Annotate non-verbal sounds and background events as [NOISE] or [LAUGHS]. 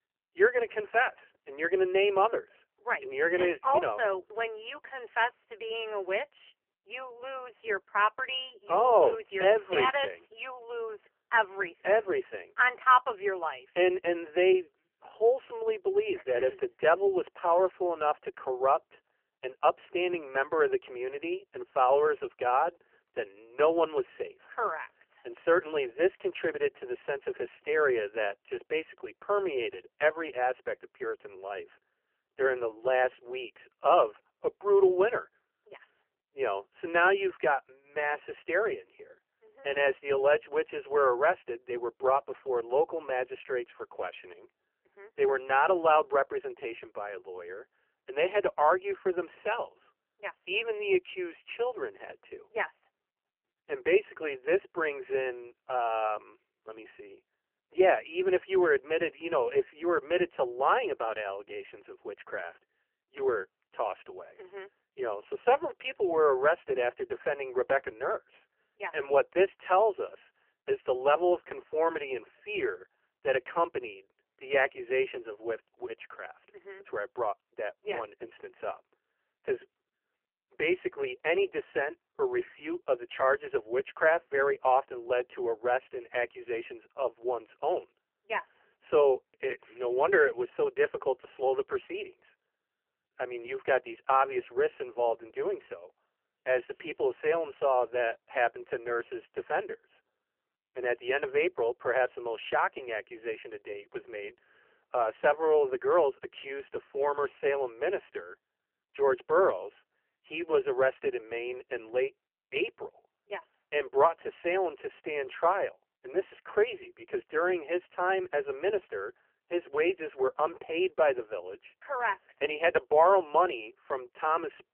you're going to confess and you're going to name others. Right. And you're gonna and you also know, when you confess to being a witch, you lose your property, you oh, lose your everything. status, you lose everything. Everything. On top of your life. And and they wholesomely believe that [LAUGHS] if the devil was powerful enough to corrupt an upstanding member of the community and followers of God, then no one was safe. Correct. And certainly this contributed to the sense of hysteria that just basically permeated every aspect of Puritan life during the last weeks of a brutal winter. Yes. You know, so now you've got mass hysteria in here. Mm-hmm. And as the alleged witches were arrested, they were brought before local magistrates for questioning. Mm-hmm. They were not allowed representation by a lawyer, and they had to argue for themselves. Yes. Even the accused children had to. Yes. And basically this brings in um let me see yeah, even if you were admitted, you know, if you were admitted to lying about allegations of witchcraft, you were tossed away. Mm-hmm. You know, so several people were arrested after defending Rebecca Nurse. Yes. And what this tells us is the level of conformity and fear that accompanied the accusations of wh- witchcraft. Mm-hmm. That's where I brought that yeah. one instance up. Because basically, any dissent a refute of the charges of witchcraft very often led to arrest and accusations of one's own. Yes. So it, no wonder it was so difficult to slow the proceedings. I mean, you've got these obvious risks involved in doing so. As the people of Salem saw, that happened to nurses' defenders. And at the end of April, perhaps the most shocking accusation to date was made. Uh, several of the girls accused the former Salem minister, George Burroughs, He was arrested in Maine in late April. Yes. And brought to Salem to stand trial. And this is crazy because during his time as a minister, his wages were unpaid by the village. Correct. And he had to borrow money from Thomas